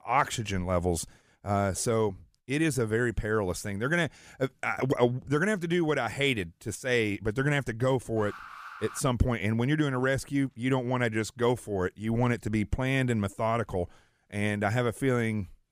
oxygen levels. Uh, so it is a very perilous thing. They're gonna, uh, uh, they're gonna have to do what I hated to say, but they're gonna have to go for it at some point. And when you're doing a rescue, you don't want to just go for it. You want it to be planned and methodical. And I have a feeling